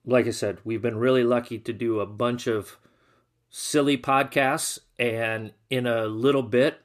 like I said, we've been really lucky to do a bunch of silly podcasts. And in a little bit,